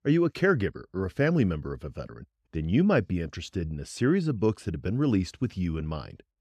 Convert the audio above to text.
Are you a caregiver or a family member of a veteran? Then you might be interested in a series of books that have been released with you in mind.